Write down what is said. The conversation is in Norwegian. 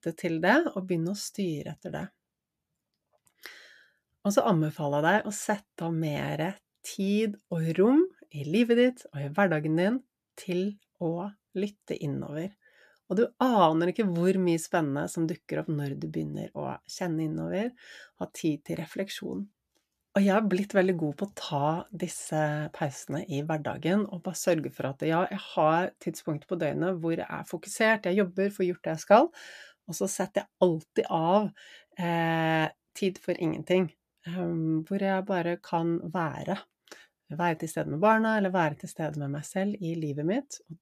til det, og begynner å styre etter det? Og så anbefaler jeg deg å sette av mere tid og rom i livet ditt og i hverdagen din til å lytte innover. Og du aner ikke hvor mye spennende som dukker opp når du begynner å kjenne innover, og ha tid til refleksjon. Jeg har blitt veldig god på å ta disse pausene i hverdagen og bare sørge for at ja, jeg har tidspunktet på døgnet hvor jeg er fokusert, jeg jobber, får gjort det jeg skal. Og så setter jeg alltid av eh, tid for ingenting, eh, hvor jeg bare kan være. Være til stede med barna eller være til stede med meg selv i livet mitt, og